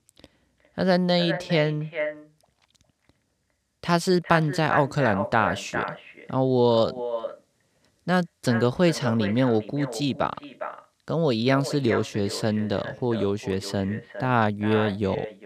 ？他在那一天，他是办在奥克兰大学，然后我。那整个会场里面，我估计吧，跟我一样是留学生的或游学生，大约有